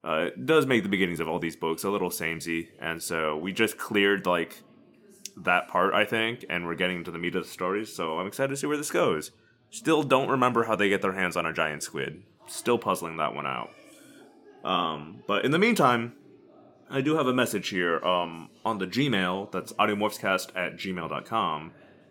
uh, it does make the beginnings of all these books a little samey and so we just cleared like that part, I think, and we're getting into the meat of the stories, so I'm excited to see where this goes. Still don't remember how they get their hands on a giant squid. Still puzzling that one out. Um, but in the meantime, I do have a message here, um, on the Gmail that's audiomorphscast at gmail.com.